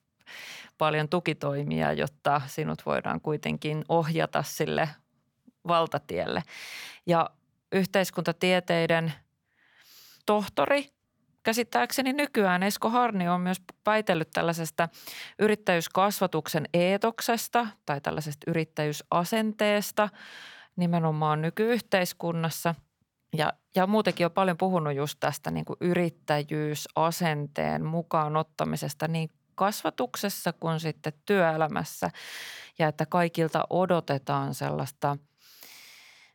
paljon tukitoimia, jotta sinut voidaan kuitenkin ohjata sille valtatielle. Ja yhteiskuntatieteiden tohtori, käsittääkseni nykyään Esko Harni on myös väitellyt tällaisesta yrittäjyyskasvatuksen eetoksesta tai tällaisesta yrittäjyysasenteesta nimenomaan nykyyhteiskunnassa. Ja, ja muutenkin on paljon puhunut just tästä niin kuin yrittäjyysasenteen mukaan ottamisesta niin kasvatuksessa kuin sitten työelämässä. Ja että kaikilta odotetaan sellaista